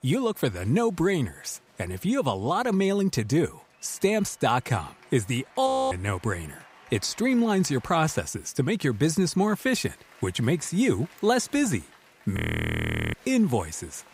you look for the no brainers and if you have a lot of mailing to do stamps.com is the ultimate no brainer it streamlines your processes to make your business more efficient which makes you less busy Mail invoices,